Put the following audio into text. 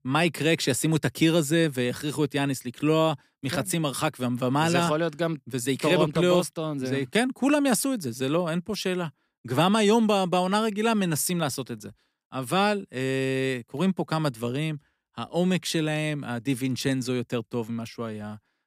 מה יקרה כשישימו את הקיר הזה ויכריחו את יאניס לקלוע מחצי מרחק ומעלה. זה יכול להיות גם טורונטו, דוסטון. כן, כולם יעשו את זה, זה לא, אין פה שאלה. כבר מהיום ב- בעונה רגילה מנסים לעשות את זה. אבל uh, קוראים פה כמה דברים, העומק שלהם, הדי וינצ'נזו יותר טוב ממה שהוא היה,